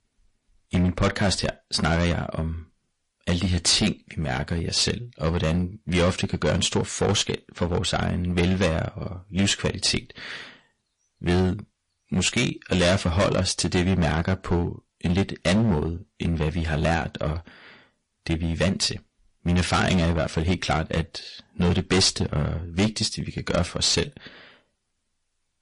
I min podcast her snakker jeg om alle de her ting, vi mærker i os selv, og hvordan vi ofte kan gøre en stor forskel for vores egen velvære og livskvalitet, ved måske at lære at forholde os til det, vi mærker på en lidt anden måde, end hvad vi har lært og det, vi er vant til min erfaring er i hvert fald helt klart, at noget af det bedste og vigtigste, vi kan gøre for os selv,